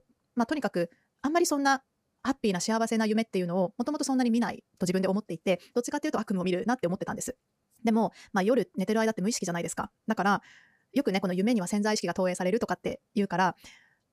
まあとにかくあんまりそんなハッピーな幸せな夢っていうのをもともとそんなに見ないと自分で思っていてどっちかっていうと悪夢を見るなって思ってたんですでもまあ夜寝てる間って無意識じゃないですかだからよくねこの夢には潜在意識が投影されるとかって言うから